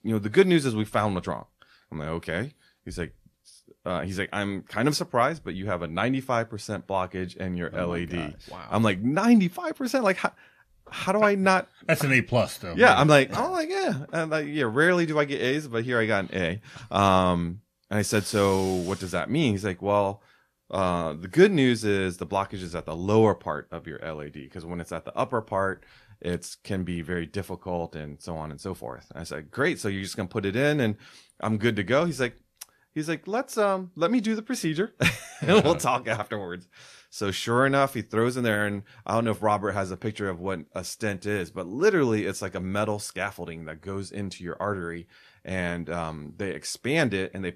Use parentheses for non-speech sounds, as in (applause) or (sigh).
know the good news is we found the wrong." i'm like okay he's like uh, he's like i'm kind of surprised but you have a 95% blockage and your oh led wow. i'm like 95% like how, how do i not (laughs) that's an a plus though yeah (laughs) i'm like oh like, yeah. my and like yeah rarely do i get a's but here i got an a um, and I said, "So what does that mean?" He's like, "Well, uh, the good news is the blockage is at the lower part of your LAD because when it's at the upper part, it's can be very difficult and so on and so forth." And I said, "Great, so you're just gonna put it in and I'm good to go?" He's like, "He's like, let's um let me do the procedure and (laughs) we'll talk (laughs) afterwards." So sure enough, he throws in there, and I don't know if Robert has a picture of what a stent is, but literally it's like a metal scaffolding that goes into your artery. And um, they expand it and they